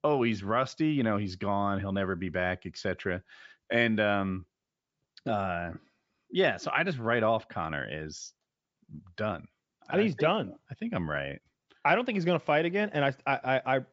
Oh, he's rusty, you know, he's gone, he'll never be back, et cetera. And um, uh, uh yeah, so I just write off Connor as done. I think he's done. I think I'm right i don't think he's going to fight again and i i i, I